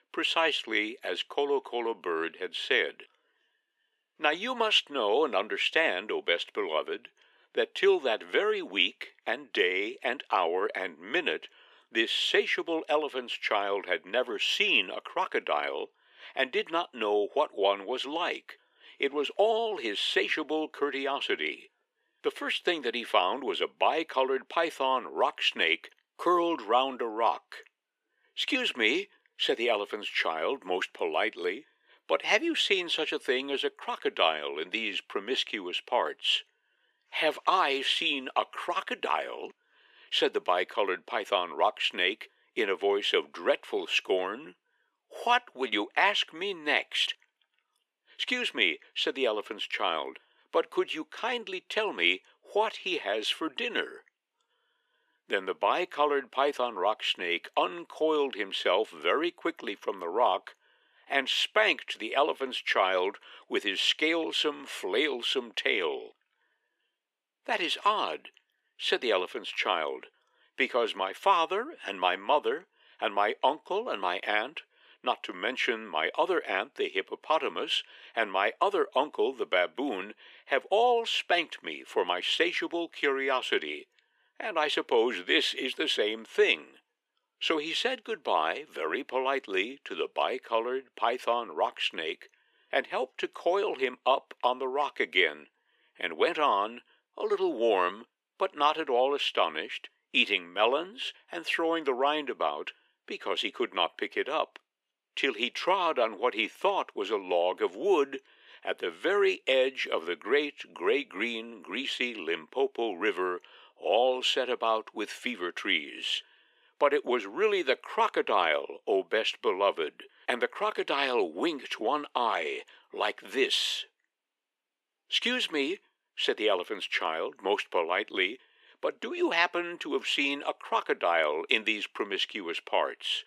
precisely as Kolokolo Kolo Bird had said now you must know and understand, o best beloved, that till that very week and day and hour and minute this satiable elephant's child had never seen a crocodile, and did not know what one was like. it was all his satiable curiosity. the first thing that he found was a bi coloured python rock snake curled round a rock. "excuse me," said the elephant's child most politely but have you seen such a thing as a crocodile in these promiscuous parts have i seen a crocodile said the bi colored python rock snake in a voice of dreadful scorn what will you ask me next. excuse me said the elephant's child but could you kindly tell me what he has for dinner then the bi python rock snake uncoiled himself very quickly from the rock and spanked the elephant's child with his scalesome flailsome tail that is odd said the elephant's child because my father and my mother and my uncle and my aunt not to mention my other aunt the hippopotamus and my other uncle the baboon have all spanked me for my satiable curiosity and i suppose this is the same thing. So he said goodbye very politely to the bicolored python rock snake, and helped to coil him up on the rock again, and went on, a little warm, but not at all astonished, eating melons and throwing the rind about, because he could not pick it up, till he trod on what he thought was a log of wood, at the very edge of the great gray-green, greasy Limpopo River, all set about with fever trees but it was really the crocodile o oh best beloved and the crocodile winked one eye like this excuse me said the elephant's child most politely but do you happen to have seen a crocodile in these promiscuous parts